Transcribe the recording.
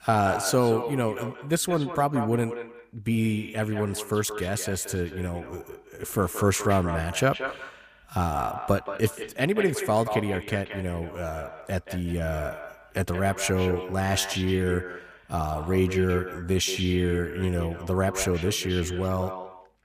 so you know, this one probably wouldn't be everyone's first guess as to you know for a first round matchup. Uh, but if anybody that's followed Katie Arquette, you know, uh, at the uh, at the rap show last year uh Rager this year you know the rap show this year as well